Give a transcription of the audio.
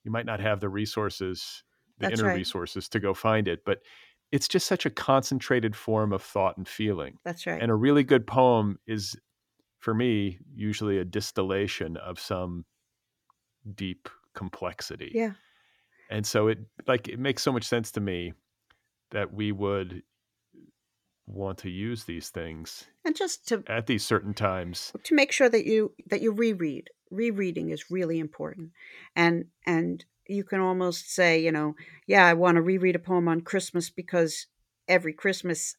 you might not have the resources, the That's inner right. resources to go find it. But it's just such a concentrated form of thought and feeling. That's right. And a really good poem is for me usually a distillation of some deep complexity yeah and so it like it makes so much sense to me that we would want to use these things and just to at these certain times to make sure that you that you reread rereading is really important and and you can almost say you know yeah I want to reread a poem on christmas because every christmas